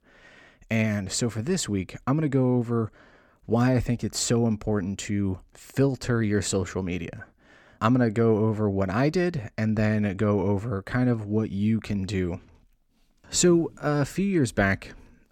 And so for this week, I'm going to go over why I think it's so important to filter your social media. I'm going to go over what I did and then go over kind of what you can do. So a few years back,